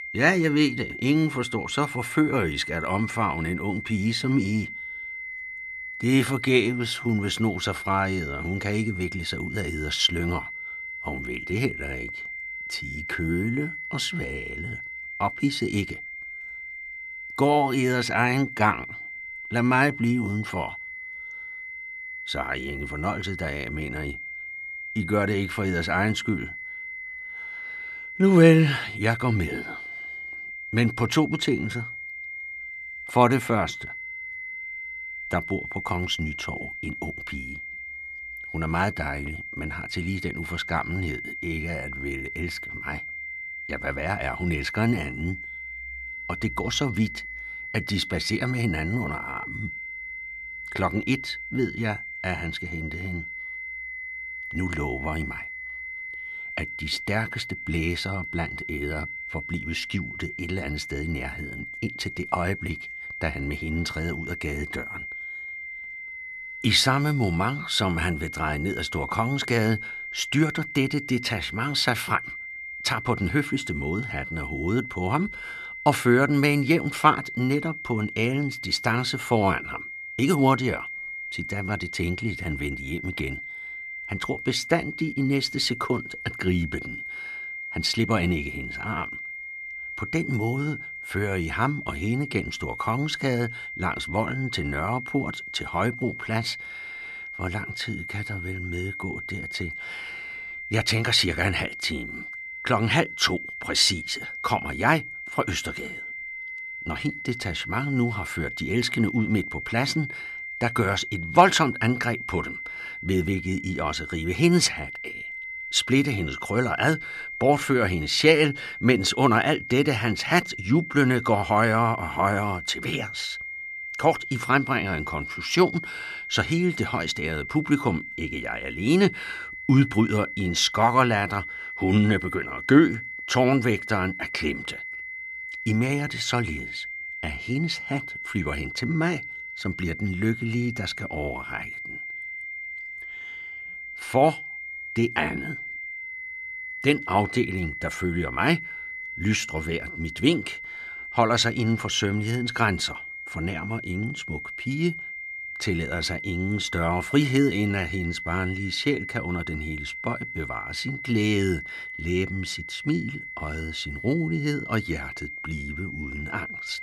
Ja, jeg ved det. Ingen forstår så forførerisk at omfavne en ung pige som I. Det er forgæves, hun vil sno sig fra og Hun kan ikke vikle sig ud af æders slynger. Og hun vil det heller ikke. Tige køle og svale. Og pisse ikke går i deres egen gang. Lad mig blive udenfor. Så har I ingen fornøjelse deraf, mener I. I gør det ikke for i deres egen skyld. Nu vel, jeg går med. Men på to betingelser. For det første. Der bor på Kongens Nytorv en ung pige. Hun er meget dejlig, men har til lige den uforskammenhed ikke at ville elske mig. Ja, hvad værre er, hun elsker en anden. Og det går så vidt, at de spacerer med hinanden under armen. Klokken et ved jeg, at han skal hente hende. Nu lover I mig, at de stærkeste blæsere blandt æder får skjulte et eller andet sted i nærheden, indtil det øjeblik, da han med hende træder ud af gadedøren. I samme moment, som han vil dreje ned ad Stor Kongensgade, styrter dette detachement sig frem, tager på den høfligste måde hatten af hovedet på ham og fører den med en jævn fart netop på en alens distance foran ham. Ikke hurtigere, til da var det tænkeligt, at han vendte hjem igen. Han tror bestandig i næste sekund at gribe den. Han slipper end ikke hendes arm. På den måde fører I ham og hende gennem Stor Kongeskade langs volden til Nørreport til Højbro Hvor lang tid kan der vel medgå dertil? Jeg tænker cirka en halv time. Klokken halv to præcise kommer jeg fra Østergade. Når helt nu har ført de elskende ud midt på pladsen, der gøres et voldsomt angreb på dem, ved hvilket I også rive hendes hat af. Splitte hendes krøller ad, bortfører hendes sjæl, mens under alt dette hans hat jublende går højere og højere til værs. Kort i frembringer en konfusion, så hele det højst ærede publikum, ikke jeg alene, udbryder i en skokkerlatter, hundene begynder at gø, tårnvægteren er klemte. I mærer det således, at hendes hat flyver hen til mig, som bliver den lykkelige, der skal overrække den. For det andet. Den afdeling, der følger mig, lystrer hvert mit vink, holder sig inden for sømlighedens grænser, fornærmer ingen smuk pige, tillader sig ingen større frihed, end at hendes barnlige sjæl kan under den hele spøj bevare sin glæde, læben sit smil, øjet sin rolighed og hjertet blive uden